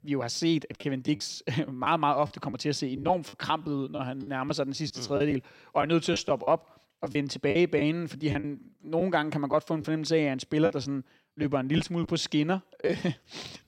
vi jo har set At Kevin Dix meget meget ofte Kommer til at se enormt forkrampet ud Når han nærmer sig den sidste tredjedel mm. Og er nødt til at stoppe op og vende tilbage i banen Fordi han nogle gange kan man godt få en fornemmelse af At han er en spiller der sådan, løber en lille smule på skinner